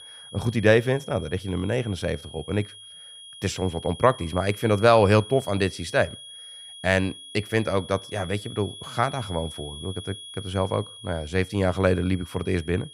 een goed idee vindt, nou, dan richt je nummer 79 op. En ik, het is soms wat onpraktisch, maar ik vind dat wel heel tof aan dit systeem. En ik vind ook dat, ja, weet je, bedoel, ga daar gewoon voor. Ik, bedoel, ik, heb, er, ik heb er zelf ook, nou ja, 17 jaar geleden liep ik voor het eerst binnen.